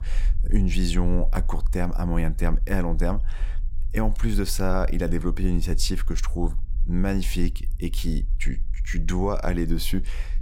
une vision à court terme, à moyen terme et à long terme. Et en plus de ça, il a développé une initiative que je trouve magnifique et qui tu, tu dois aller dessus.